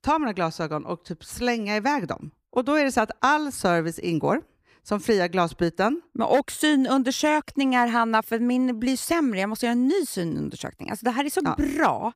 ta mina glasögon och typ slänga iväg dem. Och då är det så att all service ingår som fria glasbyten. Och synundersökningar Hanna, för min blir sämre. Jag måste göra en ny synundersökning. Alltså, det här är så ja. bra.